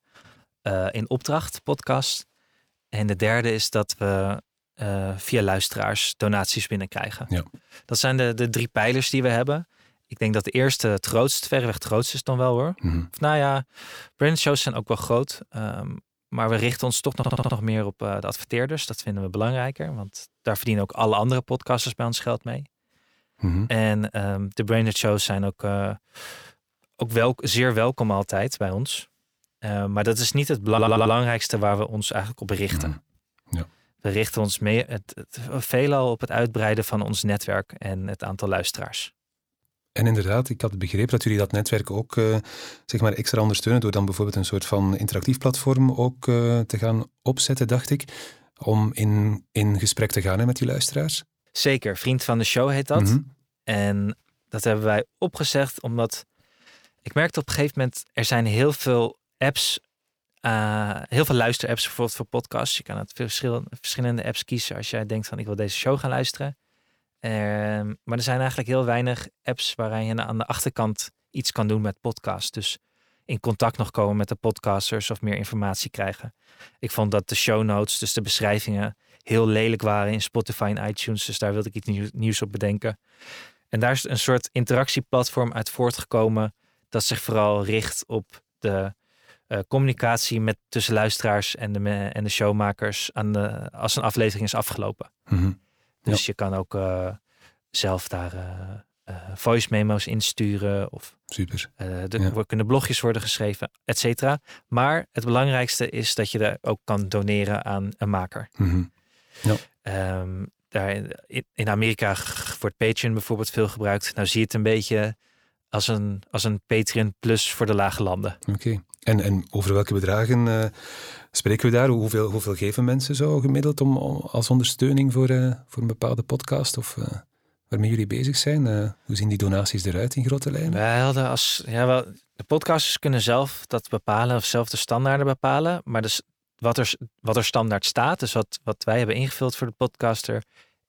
Uh, in opdracht, podcast. En de derde is dat we... Uh, via luisteraars donaties binnenkrijgen. Ja. Dat zijn de, de drie pijlers die we hebben. Ik denk dat de eerste het, grootst, het verreweg het grootste is dan wel hoor. Mm-hmm. Of, nou ja, branded shows zijn ook wel groot. Um, maar we richten ons toch nog meer... op uh, de adverteerders. Dat vinden we belangrijker. Want daar verdienen ook alle andere podcasters... bij ons geld mee. Mm-hmm. En um, de branded shows zijn ook... Uh, ook welk, zeer welkom altijd bij ons. Uh, maar dat is niet het belangrijkste waar we ons eigenlijk op richten. Mm. Ja. We richten ons mee, het, het, veelal op het uitbreiden van ons netwerk en het aantal luisteraars. En inderdaad, ik had begrepen dat jullie dat netwerk ook uh, zeg maar extra ondersteunen. Door dan bijvoorbeeld een soort van interactief platform ook uh, te gaan opzetten, dacht ik. Om in, in gesprek te gaan hè, met die luisteraars. Zeker, Vriend van de Show heet dat. Mm-hmm. En dat hebben wij opgezegd omdat... Ik merkte op een gegeven moment, er zijn heel veel apps... Uh, heel veel luisterapps bijvoorbeeld voor podcasts. Je kan uit verschil, verschillende apps kiezen als jij denkt van... ik wil deze show gaan luisteren. Um, maar er zijn eigenlijk heel weinig apps... waarin je aan de achterkant iets kan doen met podcasts. Dus in contact nog komen met de podcasters... of meer informatie krijgen. Ik vond dat de show notes, dus de beschrijvingen... heel lelijk waren in Spotify en iTunes. Dus daar wilde ik iets nieuws op bedenken. En daar is een soort interactieplatform uit voortgekomen... dat zich vooral richt op de... Communicatie met tussen luisteraars en de, en de showmakers aan de, als een aflevering is afgelopen. Mm-hmm. Dus ja. je kan ook uh, zelf daar uh, voice memo's insturen. Of er dus. uh, ja. wo- kunnen blogjes worden geschreven, et cetera. Maar het belangrijkste is dat je daar ook kan doneren aan een maker. Mm-hmm. Ja. Um, daar in, in Amerika wordt Patreon bijvoorbeeld veel gebruikt, nou zie je het een beetje. Als een, als een Patreon Plus voor de lage landen. Oké, okay. en, en over welke bedragen uh, spreken we daar? Hoeveel, hoeveel geven mensen zo gemiddeld om als ondersteuning voor, uh, voor een bepaalde podcast? Of uh, waarmee jullie bezig zijn? Uh, hoe zien die donaties eruit in grote lijnen? Ja, wel, de podcasters kunnen zelf dat bepalen, of zelf de standaarden bepalen. Maar dus wat er, wat er standaard staat, dus wat, wat wij hebben ingevuld voor de podcaster,